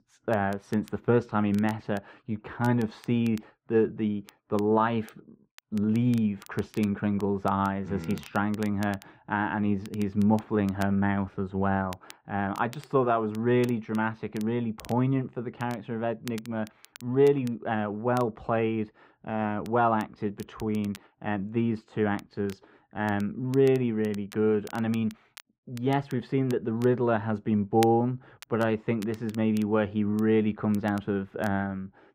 since the first time he met her you kind of see the the the life leave Christine Kringle's eyes mm-hmm. as he's strangling her, uh, and he's, he's muffling her mouth as well. Um, I just thought that was really dramatic and really poignant for the character of Ed Nigma. Really uh, well played, uh, well acted between um, these two actors. Um, really, really good. And I mean, yes, we've seen that the Riddler has been born, but I think this is maybe where he really comes out of um,